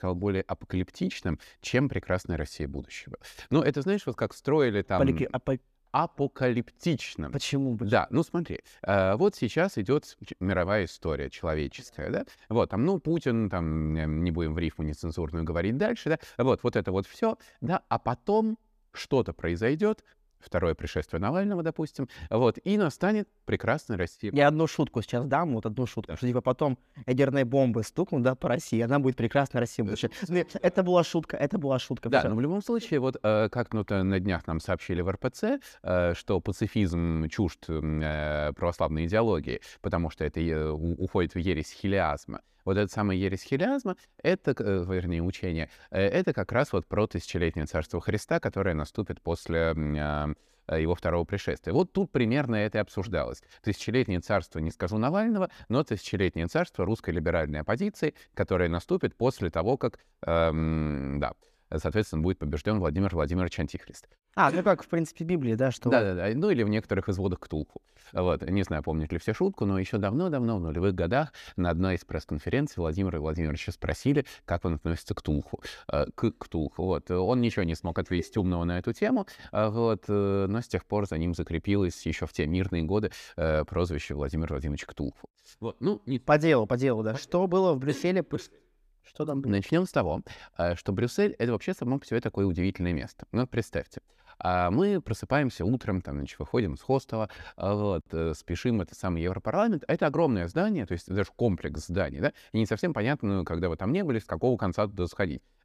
более апокалиптичным, чем прекрасная Россия будущего? Ну, это, знаешь, вот как строили там... Апокали... Апокалиптичным. апокалиптично. Почему бы? Да, ну смотри, вот сейчас идет мировая история человеческая, да? вот, там, ну, Путин, там, не будем в рифму нецензурную говорить дальше, да? вот, вот это вот все, да, а потом что-то произойдет, второе пришествие Навального, допустим, вот, и настанет прекрасно расти. Я одну шутку сейчас дам, вот одну шутку, да. что типа потом эдерные бомбы стукнут, да, по России, она будет прекрасно расти. Да. Это была шутка, это была шутка. Да, но в любом случае, вот, как то на днях нам сообщили в РПЦ, что пацифизм чужд православной идеологии, потому что это уходит в ересь хилиазма. Вот этот самый ересь хилиазма, вернее, учение, это как раз вот про тысячелетнее царство Христа, которое наступит после э, его второго пришествия. Вот тут примерно это и обсуждалось. Тысячелетнее царство, не скажу Навального, но тысячелетнее царство русской либеральной оппозиции, которое наступит после того, как. Э, да соответственно, будет побежден Владимир Владимирович Антихрист. А, ну как, в принципе, Библии, да, что... Да-да-да, ну или в некоторых изводах к Тулху. Вот, не знаю, помнят ли все шутку, но еще давно-давно, в нулевых годах, на одной из пресс-конференций Владимира Владимировича спросили, как он относится к Тулху, к, Вот, он ничего не смог ответить умного на эту тему, вот, но с тех пор за ним закрепилось еще в те мирные годы прозвище Владимир Владимирович Ктулху. Вот. ну, не... по делу, по делу, да. По... Что было в Брюсселе после... Что там будет? Начнем с того, что Брюссель ⁇ это вообще само по себе такое удивительное место. Ну представьте. А мы просыпаемся утром, там, значит, выходим с хостела, вот, спешим в этот самый Европарламент. Это огромное здание, то есть даже комплекс зданий, да? И не совсем понятно, когда вы там не были, с какого конца туда сходить.